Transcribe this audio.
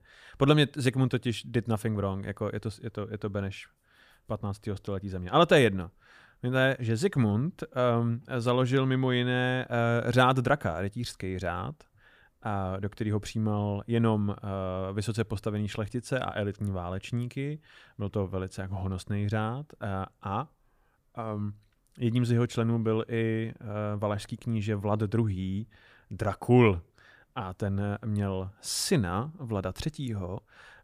Podle mě Zygmunt totiž did nothing wrong, jako je to, je to, je to beneš 15. století země. Ale to je jedno že Zygmunt um, založil mimo jiné uh, řád Draka, retířský řád, a, do kterého přijímal jenom uh, vysoce postavení šlechtice a elitní válečníky. Byl to velice jako honosný řád a, a um, jedním z jeho členů byl i uh, válečský kníže Vlad II. Drakul. A ten měl syna, Vlada třetího,